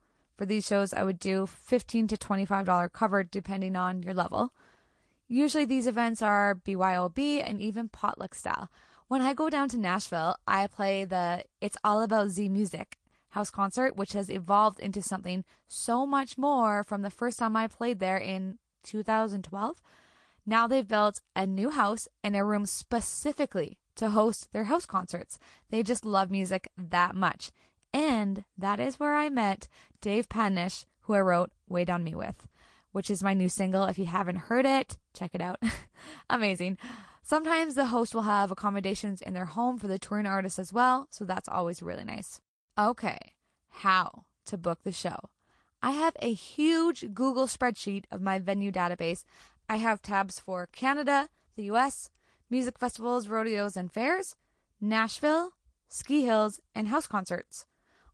For these shows, I would do $15 to $25 cover, depending on your level. Usually, these events are BYOB and even potluck style. When I go down to Nashville, I play the It's All About Z Music house concert, which has evolved into something so much more from the first time I played there in 2012. Now, they've built a new house and a room specifically to host their house concerts. They just love music that much. And that is where I met Dave Panish, who I wrote Way on Me With, which is my new single. If you haven't heard it, check it out. Amazing. Sometimes the host will have accommodations in their home for the touring artists as well. So that's always really nice. Okay, how to book the show. I have a huge Google spreadsheet of my venue database. I have tabs for Canada, the US, music festivals, rodeos, and fairs, Nashville, ski hills, and house concerts.